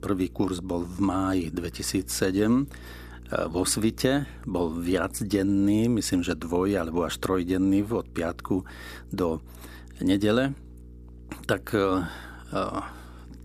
prvý kurz bol v máji 2007, vo svite bol viacdenný, myslím, že dvoj alebo až trojdenný, od piatku do nedele. Tak,